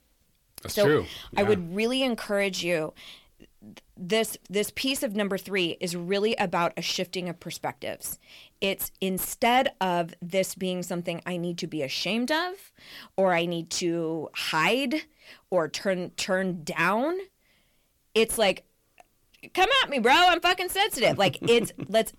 so true. I yeah. would really encourage you this this piece of number 3 is really about a shifting of perspectives. It's instead of this being something I need to be ashamed of or I need to hide or turn turn down it's like come at me bro I'm fucking sensitive like it's let's